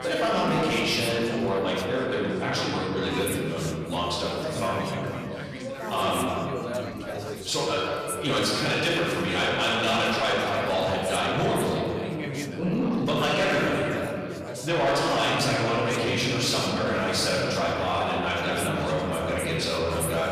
but if I'm on mm-hmm. vacation or like they they actually work really good for doing long stuff with a phone, even. Um, so, uh, you know, it's kind of different for me. I, I'm not a tripod ball head guy normally, Mm-hmm. But like everybody, there are times I go on a vacation or somewhere and I set up a tripod and I've got a number of them. I've got a Gitzo and I've got,